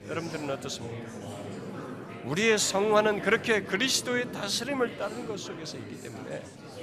여러분들은 어떻습니까? 우리의 성화는 그렇게 그리스도의 다스림을 따르는 것 속에서 있기 때문에